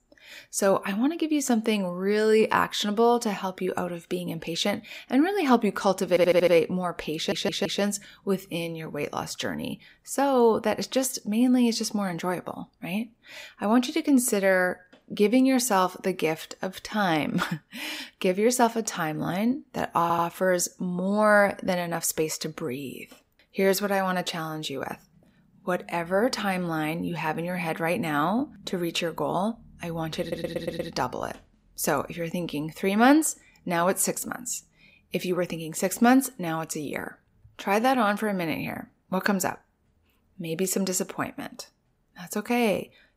so i want to give you something really actionable to help you out of being impatient and really help you cultivate more patience within your weight loss journey so that it's just mainly it's just more enjoyable right i want you to consider giving yourself the gift of time give yourself a timeline that offers more than enough space to breathe here's what i want to challenge you with whatever timeline you have in your head right now to reach your goal i want you to double it so if you're thinking three months, now it's six months. If you were thinking six months, now it's a year. Try that on for a minute here. What comes up? Maybe some disappointment. That's okay.